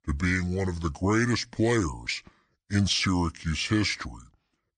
to being one of the greatest players in Syracuse history.